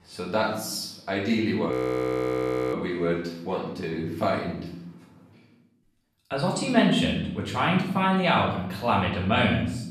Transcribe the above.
So that's ideally what we would want to find as Otti mentioned we're trying to find the alga chlamydomonas